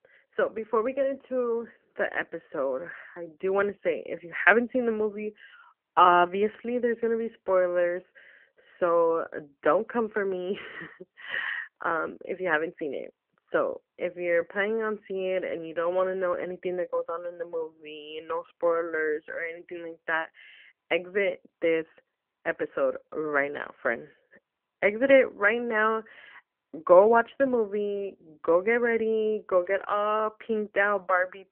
so before we get into the episode i do want to say if you haven't seen the movie obviously there's going to be spoilers so, don't come for me um, if you haven't seen it. So, if you're planning on seeing it and you don't want to know anything that goes on in the movie, no spoilers or anything like that, exit this episode right now, friend. Exit it right now. Go watch the movie. Go get ready. Go get all pinked out, Barbie